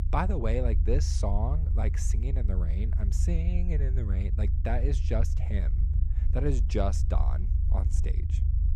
by the way like this song like singing in the rain i'm singing in the rain like that is just him that is just don on stage